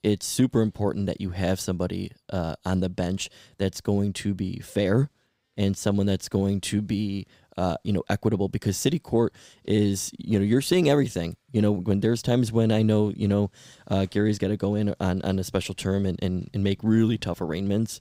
it's super important that you have somebody uh, on the bench that's going to be fair and someone that's going to be, uh, you know equitable because city court is you know you're seeing everything you know when there's times when i know you know uh, gary's got to go in on, on a special term and, and, and make really tough arraignments